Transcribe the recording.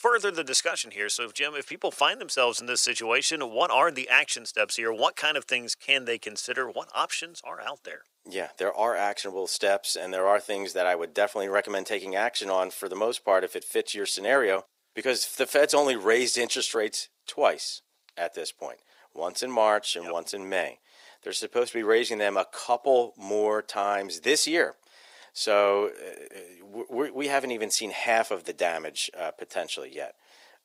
the discussion here. So, if Jim, if people find themselves in this situation, what are the action steps here? What kind of things can they consider? What options are out there? Yeah, there are actionable steps, and there are things that I would definitely recommend taking action on for the most part if it fits your scenario, because the Fed's only raised interest rates twice. At this point, once in March and yep. once in May, they're supposed to be raising them a couple more times this year, so uh, we, we haven't even seen half of the damage uh, potentially yet.